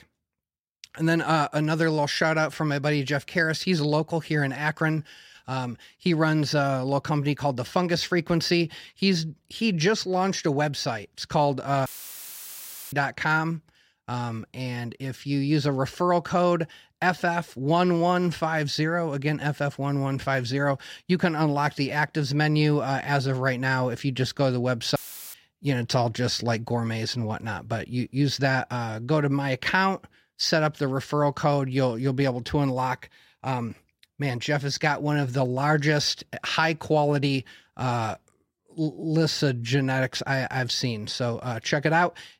And then uh, another little shout out from my buddy Jeff Karras. He's a local here in Akron. Um, he runs a little company called The Fungus Frequency. He's He just launched a website, it's called uh, fungusfrequency.com. Um, and if you use a referral code FF one one five zero again FF one one five zero, you can unlock the actives menu uh, as of right now. If you just go to the website, you know it's all just like gourmets and whatnot. But you use that, uh, go to my account, set up the referral code. You'll you'll be able to unlock. Um, man, Jeff has got one of the largest high quality. uh, List of genetics I, I've seen. So uh, check it out.